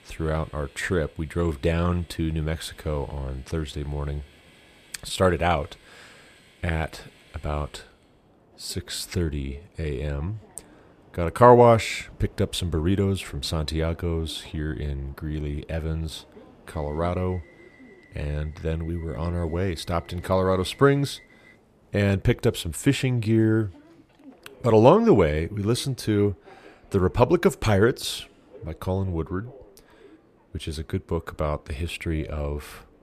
throughout our trip we drove down to New Mexico on Thursday morning started out at about 6:30 a.m. Got a car wash, picked up some burritos from Santiago's here in Greeley Evans, Colorado, and then we were on our way. Stopped in Colorado Springs and picked up some fishing gear. But along the way, we listened to The Republic of Pirates by Colin Woodward, which is a good book about the history of